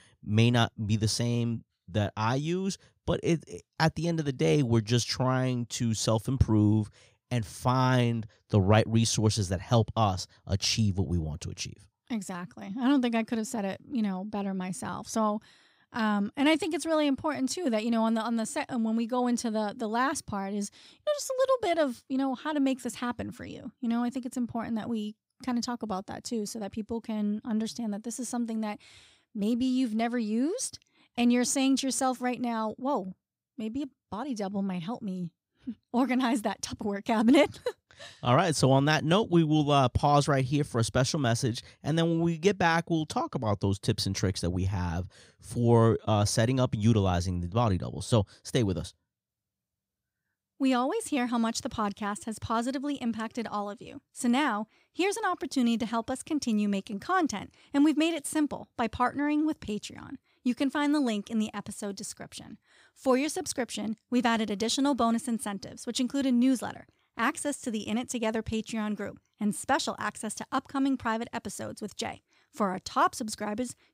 may not be the same that I use, but it, at the end of the day, we're just trying to self-improve and find the right resources that help us achieve what we want to achieve. Exactly. I don't think I could have said it, you know, better myself. So um, and I think it's really important too that you know on the on the set and when we go into the the last part is you know just a little bit of you know how to make this happen for you you know I think it's important that we kind of talk about that too so that people can understand that this is something that maybe you've never used and you're saying to yourself right now whoa maybe a body double might help me organize that Tupperware cabinet. All right. So, on that note, we will uh, pause right here for a special message. And then when we get back, we'll talk about those tips and tricks that we have for uh, setting up and utilizing the body doubles. So, stay with us. We always hear how much the podcast has positively impacted all of you. So, now here's an opportunity to help us continue making content. And we've made it simple by partnering with Patreon. You can find the link in the episode description. For your subscription, we've added additional bonus incentives, which include a newsletter access to the in it together patreon group and special access to upcoming private episodes with jay for our top subscribers